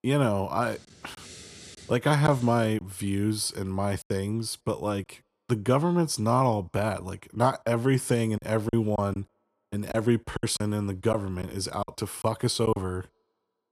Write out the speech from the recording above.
you know, I like I have my views and my things, but like the government's not all bad, like, not everything and everyone. And every person in the government is out to fuck us over.